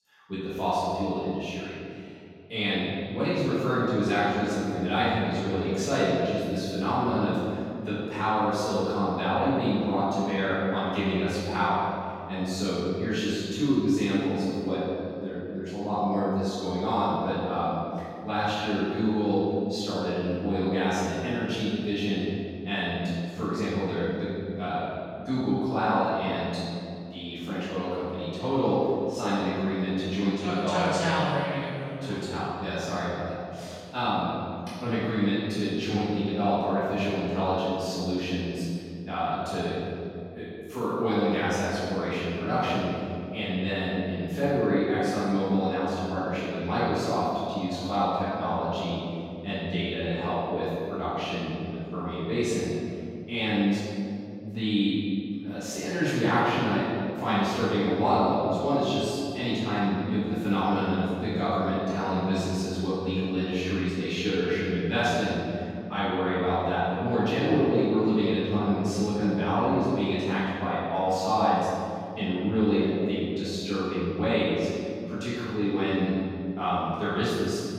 with the fossil fuel industry. And what he's referring to is actually something that I think is really exciting, which is this phenomenon of the power of Silicon Valley being brought to bear on giving us power. And so here's just two examples of what there. There's a lot more of this going on, but um, last year Google started an oil, gas, and energy division. And for example, the the uh, Google Cloud and the French oil company Total signed an agreement to jointly to, develop... Total, they're going to get really mad. Total, yeah, sorry about that. Um, an agreement to jointly develop artificial intelligence solutions uh, to for oil and gas exploration and production. And then in February, ExxonMobil announced a partnership with Microsoft to use cloud technology and data to help with production in the Permian Basin. And the... Uh, Sanders' reaction, I find disturbing on a lot of levels. One is just anytime you have the phenomenon of the government telling businesses what legal industries they should or shouldn't invest in, I worry about that. But more generally, we're living at a time when Silicon Valley is being attacked by all sides in really, I think, disturbing ways, particularly when um, there is this